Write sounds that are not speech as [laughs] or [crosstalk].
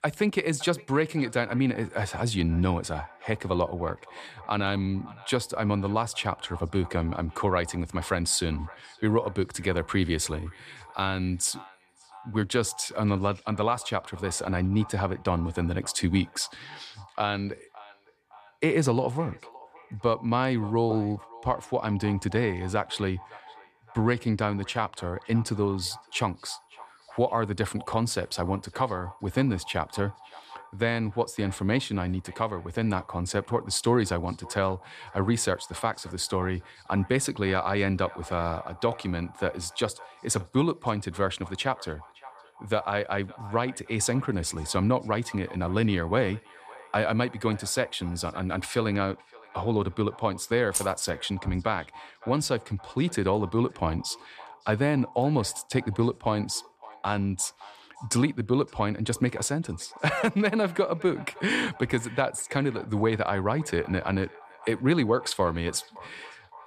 I think it is just breaking it down. I mean, it, as you know, it's a heck of a lot of work, and I'm just—I'm on the last chapter of a book I'm, I'm co-writing with my friend soon. We wrote a book together previously, and we're just on the on the last chapter of this and i need to have it done within the next 2 weeks and it is a lot of work but my role part of what i'm doing today is actually breaking down the chapter into those chunks what are the different concepts i want to cover within this chapter then what's the information I need to cover within that concept? What are the stories I want to tell? I research the facts of the story. And basically I end up with a, a document that is just it's a bullet pointed version of the chapter that I, I write asynchronously. So I'm not writing it in a linear way. I, I might be going to sections and, and filling out a whole load of bullet points there for that section coming back. Once I've completed all the bullet points, I then almost take the bullet points and Delete the bullet point and just make it a sentence, [laughs] and then I've got a book because that's kind of the way that I write it, and it and it it really works for me. It's,